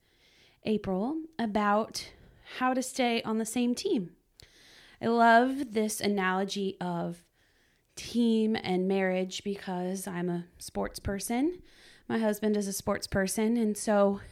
April about how to stay on the same team. I love this analogy of team and marriage because I'm a sports person. My husband is a sports person. And so,